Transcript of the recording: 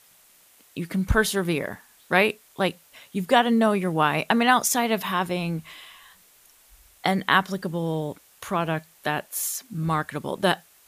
you can persevere, right? Like you've got to know your why. I mean outside of having an applicable product that's marketable that